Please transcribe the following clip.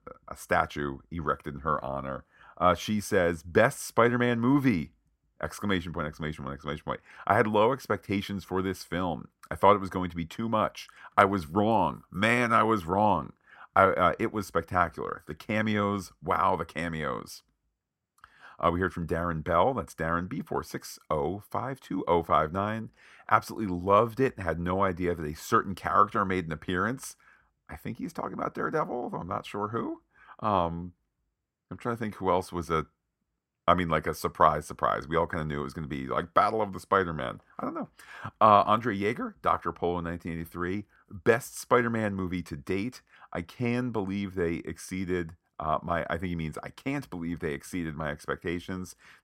a statue erected in her honor. Uh, she says, Best Spider Man movie! Exclamation point, exclamation point, exclamation point. I had low expectations for this film. I thought it was going to be too much. I was wrong. Man, I was wrong. I, uh, it was spectacular. The cameos, wow, the cameos. Uh, we heard from Darren Bell. That's Darren B46052059. Absolutely loved it. And had no idea that a certain character made an appearance. I think he's talking about Daredevil. though I'm not sure who. Um, I'm trying to think who else was a... I mean, like a surprise surprise. We all kind of knew it was going to be like Battle of the Spider-Man. I don't know. Uh, Andre Jaeger, Dr. Polo in 1983. Best Spider-Man movie to date. I can believe they exceeded... Uh, my, I think he means I can't believe they exceeded my expectations.